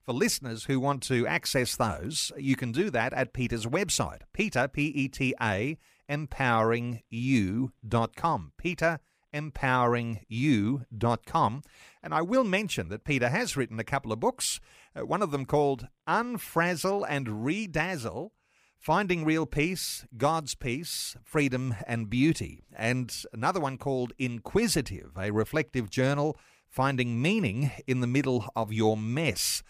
for listeners who want to access those, you can do that at Peter's website, peter, P-E-T-A, dot com. And I will mention that Peter has written a couple of books, one of them called Unfrazzle and Redazzle, Finding Real Peace, God's Peace, Freedom and Beauty. And another one called Inquisitive, a reflective journal, finding meaning in the middle of your mess.